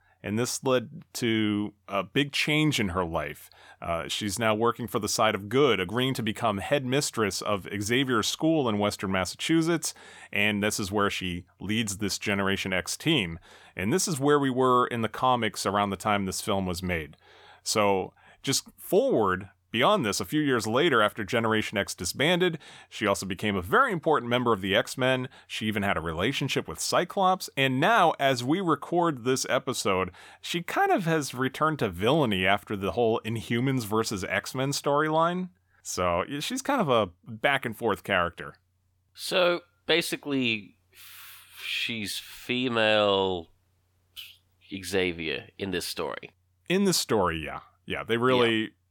And this led to a big change in her life. Uh, she's now working for the side of good, agreeing to become headmistress of Xavier School in Western Massachusetts. And this is where she leads this Generation X team. And this is where we were in the comics around the time this film was made. So just forward. Beyond this, a few years later, after Generation X disbanded, she also became a very important member of the X-Men. She even had a relationship with Cyclops, and now as we record this episode, she kind of has returned to villainy after the whole Inhumans versus X-Men storyline. So she's kind of a back and forth character. So basically, f- she's female Xavier in this story. In this story, yeah. Yeah, they really yeah.